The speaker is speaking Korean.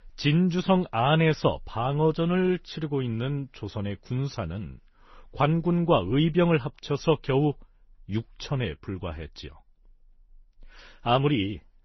진주성 안에서 방어전을 치르고 있는 조선의 군사는 관군과 의병을 합쳐서 겨우 6천에 불과했지요. 아무리